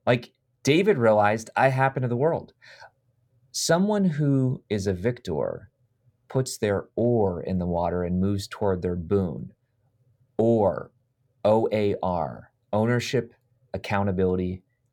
Like David realized, I happen to the world. Someone who is a victor puts their oar in the water and moves toward their boon. Or, oar, O A R, ownership, accountability,